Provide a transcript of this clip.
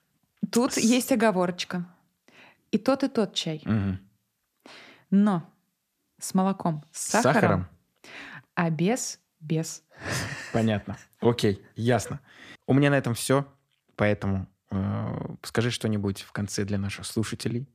Тут есть оговорочка. И тот, и тот чай. но с молоком, с сахаром. а без, без. Понятно. Окей, ясно. У меня на этом все. Поэтому э, скажи что-нибудь в конце для наших слушателей.